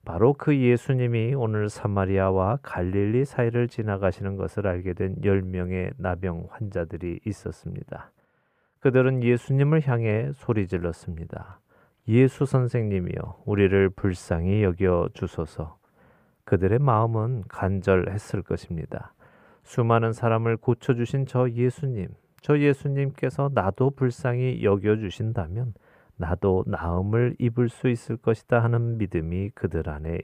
바로 그 예수님이 오늘 사마리아와 갈릴리 사이를 지나가시는 것을 알게 된열 명의 나병 환자들이 있었습니다. 그들은 예수님을 향해 소리 질렀습니다. 예수 선생님이여, 우리를 불쌍히 여겨 주소서. 그들의 마음은 간절했을 것입니다. 수많은 사람을 고쳐 주신 저 예수님, 저 예수님께서 나도 불쌍히 여겨 주신다면. 나도 나음을 입을 수 있을 것이다 하는 믿음이 그들 안에